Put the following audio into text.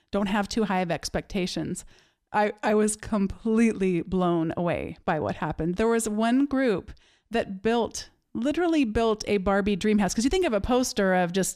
don't have too high of expectations. I I was completely blown away by what happened. There was one group that built, literally built a Barbie dream house. Because you think of a poster of just,